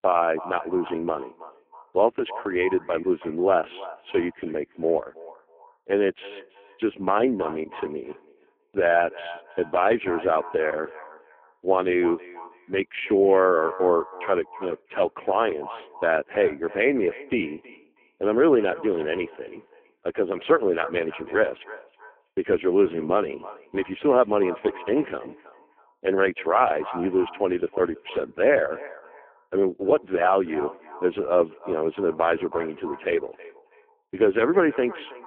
by not losing money. Wealth is created by losing less so you can make more. And it's just mind numbing to me that advisors out there want to make sure or, or try to you know, tell clients that, hey, you're paying me a fee and I'm really not doing anything. Because I'm certainly not managing risk because you're losing money, and if you still have money in fixed income and rates rise and you lose twenty to thirty percent there, I mean, what value is of you know is an advisor bringing to the table? Because everybody thinks